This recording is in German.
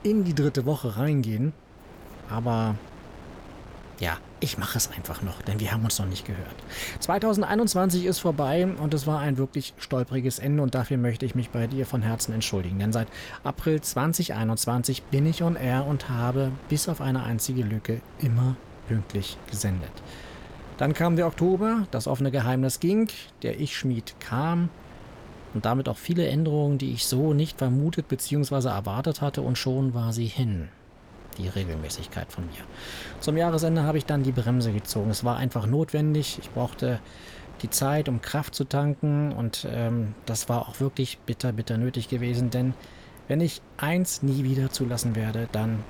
in die dritte Woche reingehen. Aber ja. Ich mache es einfach noch, denn wir haben uns noch nicht gehört. 2021 ist vorbei und es war ein wirklich stolperiges Ende und dafür möchte ich mich bei dir von Herzen entschuldigen, denn seit April 2021 bin ich on Air und habe bis auf eine einzige Lücke immer pünktlich gesendet. Dann kam der Oktober, das offene Geheimnis ging, der Ich-Schmied kam und damit auch viele Änderungen, die ich so nicht vermutet bzw. erwartet hatte und schon war sie hin. Die Regelmäßigkeit von mir. Zum Jahresende habe ich dann die Bremse gezogen. Es war einfach notwendig. Ich brauchte die Zeit, um Kraft zu tanken. Und ähm, das war auch wirklich bitter, bitter nötig gewesen. Denn wenn ich eins nie wieder zulassen werde, dann,